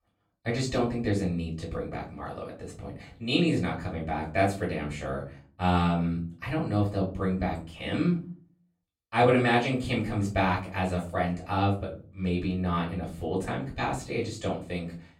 I just don't think there's a need to bring back Marlo at this point. Nini's not coming back, that's for damn sure. Um, I don't know if they'll bring back Kim. I would imagine Kim comes back as a friend of, but maybe not in a full-time capacity. I just don't think